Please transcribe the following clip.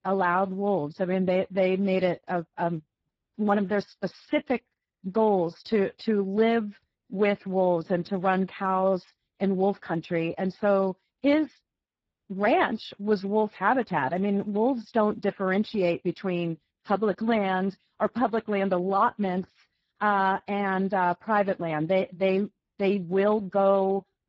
allowed wolves. I mean, they they made it a, a one of their specific goals to to live. With wolves and to run cows in wolf country, and so his ranch was wolf habitat. I mean, wolves don't differentiate between public land or public land allotments uh, and uh, private land. They they they will go